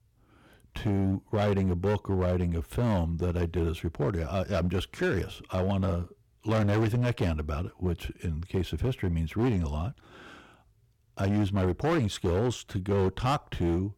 To writing a book or writing a film that I did as a reporter, I, I'm just curious. I want to learn everything I can about it, which in the case of history means reading a lot. I use my reporting skills to go talk to